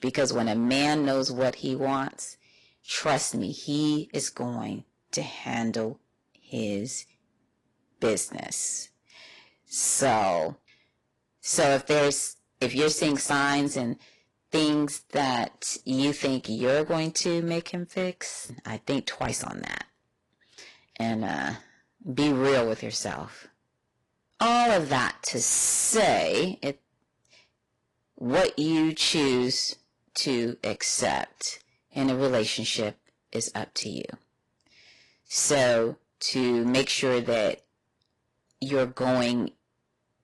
because when a man knows what he wants, trust me, he is going to handle his business. So. So, if there's if you're seeing signs and things that you think you're going to make him fix, I think twice on that, and uh, be real with yourself. All of that to say, it what you choose to accept in a relationship is up to you. So, to make sure that you're going.